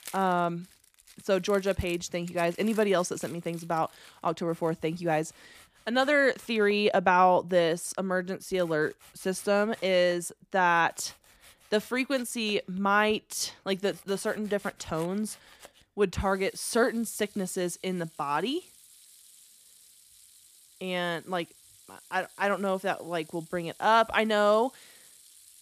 Um, so Georgia Page, thank you guys. Anybody else that sent me things about October 4th, thank you guys. Another theory about this emergency alert system is that the frequency might, like the the certain different tones, would target certain sicknesses in the body. And like I I don't know if that like will bring it up. I know,